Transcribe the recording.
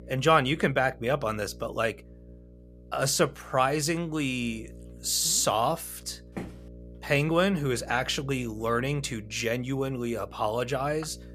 and John, you can back me up on this, but like a surprisingly mm-hmm. soft penguin who is actually learning to genuinely apologize